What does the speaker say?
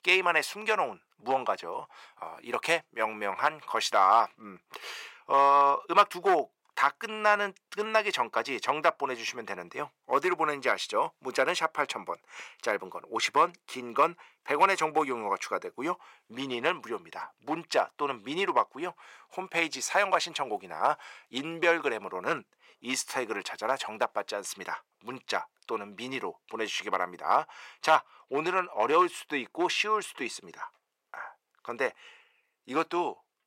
게임 안에 숨겨놓은 무언가죠. 어, 이렇게 명명한 것이다. 음. 어, 음악 두곡 다 끝나는, 끝나기 전까지 정답 보내주시면 되는데요. 어디로 보내는지 아시죠? 문자는 샵8 1000번, 짧은 건5 0원긴건 100원의 정보 용어가 추가되고요. 미니는 무료입니다. 문자 또는 미니로 받고요. 홈페이지 사용과 신청곡이나 인별그램으로는 이스타그를 찾아라 정답받지 않습니다. 문자 또는 미니로 보내주시기 바랍니다. 자, 오늘은 어려울 수도 있고 쉬울 수도 있습니다. 아, 그런데 이것도